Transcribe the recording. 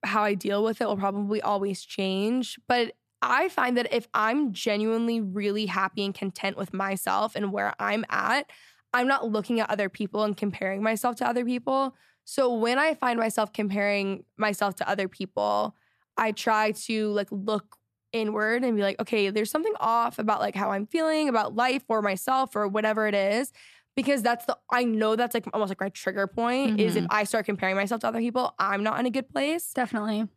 how I deal with it, it will probably always change, but I find that if I'm genuinely really happy and content with myself and where I'm at, I'm not looking at other people and comparing myself to other people. So when I find myself comparing myself to other people, I try to like look inward and be like, okay, there's something off about like how I'm feeling about life or myself or whatever it is. Because that's the I know that's like almost like my trigger point mm-hmm. is if I start comparing myself to other people, I'm not in a good place. Definitely